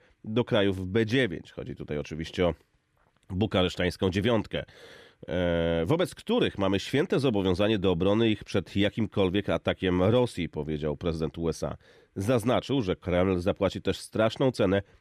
do krajów B9. Chodzi tutaj oczywiście o bukaresztańską dziewiątkę. Wobec których mamy święte zobowiązanie do obrony ich przed jakimkolwiek atakiem Rosji, powiedział prezydent USA. Zaznaczył, że Kreml zapłaci też straszną cenę,